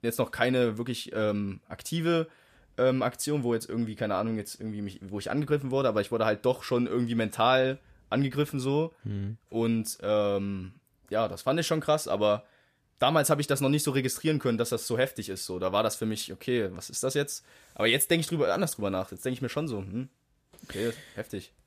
jetzt noch keine wirklich ähm, aktive ähm, Aktion, wo jetzt irgendwie keine Ahnung jetzt irgendwie mich, wo ich angegriffen wurde, aber ich wurde halt doch schon irgendwie mental angegriffen so hm. und ähm, ja, das fand ich schon krass, aber damals habe ich das noch nicht so registrieren können, dass das so heftig ist so. Da war das für mich okay, was ist das jetzt? Aber jetzt denke ich drüber anders drüber nach. Jetzt denke ich mir schon so hm, okay das ist heftig.